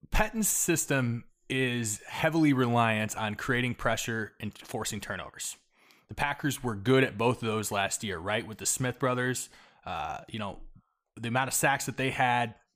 Petton's system... Is heavily reliant on creating pressure and forcing turnovers. The Packers were good at both of those last year, right? With the Smith Brothers, uh, you know, the amount of sacks that they had,